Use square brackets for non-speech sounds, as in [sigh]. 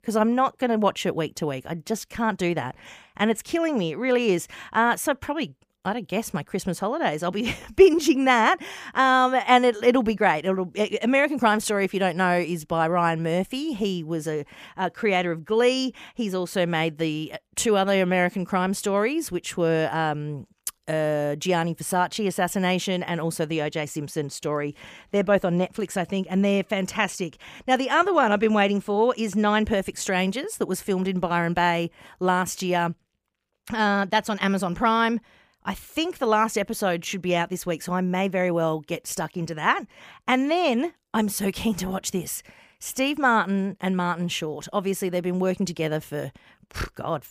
I'm not going to watch it week to week. I just can't do that. And it's killing me. It really is. Uh, so, probably, I'd guess, my Christmas holidays, I'll be [laughs] binging that. Um, and it, it'll be great. It'll, it, American Crime Story, if you don't know, is by Ryan Murphy. He was a, a creator of Glee. He's also made the two other American Crime Stories, which were. Um, uh, Gianni Versace assassination and also the OJ Simpson story. They're both on Netflix, I think, and they're fantastic. Now, the other one I've been waiting for is Nine Perfect Strangers that was filmed in Byron Bay last year. Uh, that's on Amazon Prime. I think the last episode should be out this week, so I may very well get stuck into that. And then I'm so keen to watch this Steve Martin and Martin Short. Obviously, they've been working together for. God,